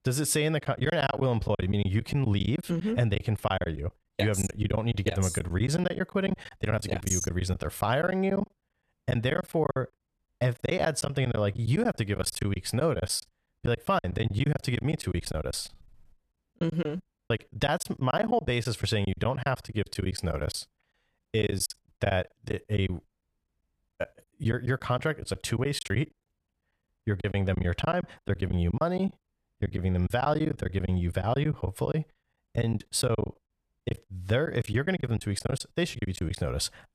does it say in the con- you're an at will employee, meaning you can leave mm-hmm. and they can fire you. Yes. You, have n- you don't need to give yes. them a good reason that you're quitting. They don't have to yes. give you a good reason that they're firing you. And therefore, if they add something and they're like, you have to give us two weeks notice, be like, fine, then you have to give me two weeks notice. Mm hmm like that's my whole basis for saying you don't have to give 2 weeks notice is that the, a your your contract it's a two-way street you're giving them your time they're giving you money you're giving them value they're giving you value hopefully and so if they if you're going to give them 2 weeks notice they should give you 2 weeks notice